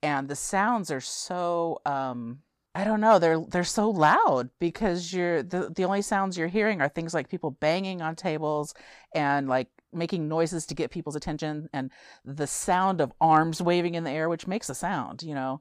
and the sounds are so um i don't know they're they're so loud because you're the, the only sounds you're hearing are things like people banging on tables and like making noises to get people's attention and the sound of arms waving in the air which makes a sound you know